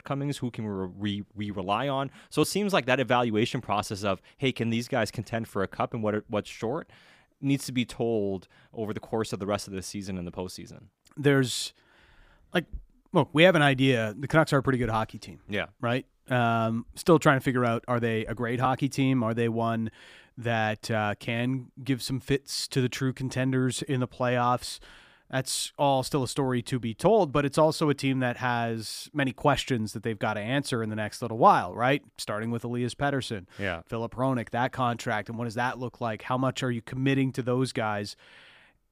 who can we re- re- rely on so it seems like that evaluation process of hey can these guys contend for a cup and what's short needs to be told over the course of the rest of the season and the postseason there's, like, look. We have an idea. The Canucks are a pretty good hockey team. Yeah. Right. Um, still trying to figure out: Are they a great hockey team? Are they one that uh, can give some fits to the true contenders in the playoffs? That's all still a story to be told. But it's also a team that has many questions that they've got to answer in the next little while, right? Starting with Elias Pettersson. Yeah. Philip Prounich. That contract and what does that look like? How much are you committing to those guys?